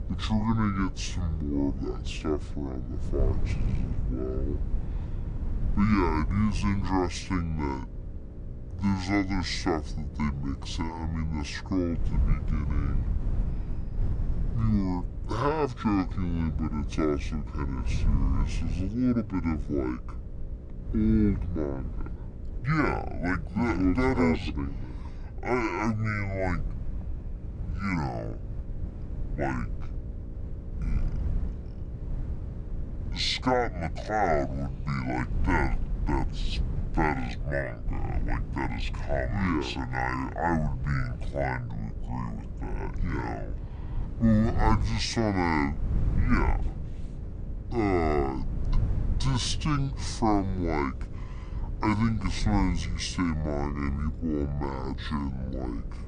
which we're going to get some more of that stuff around the foxes as well. But yeah, it is interesting that there's other stuff that they mix in. I mean, the scroll at the beginning, you were half jokingly, but it's also kind of serious. There's a little bit of like old manga. Yeah. Like that, what's that happening is happening there. I, I mean, like. You know, like y- Scott McCloud would be like that that's that is manga, like that is comics, yeah. and i I would be inclined to agree with that, you yeah. know, well, I just wanna yeah, uh distinct from like I think as as you say manga and people imagine like